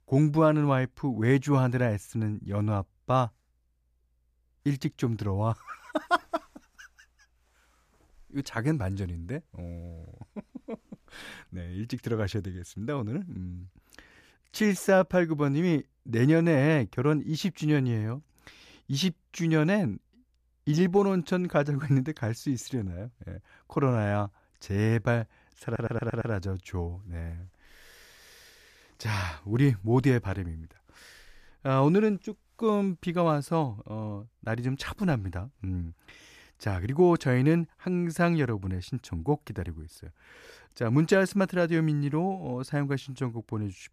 공부하는 와이프 외주하느라 애쓰는 연우 아빠 일찍 좀 들어와. 이거 작은 반전인데. 네, 일찍 들어가셔야 되겠습니다. 오늘은. 음. 7489번님이 내년에 결혼 20주년이에요. 20주년엔 일본 온천 가자고 했는데 갈수 있으려나요? 네. 코로나야, 제발 사라져줘. 네. 자, 우리 모두의 바람입니다. 아, 오늘은 조금 비가 와서 어, 날이 좀 차분합니다. 음. 자 그리고 저희는 항상 여러분의 신청곡 기다리고 있어요. 자 문자 스마트 라디오 미니로 어, 사용과 신청곡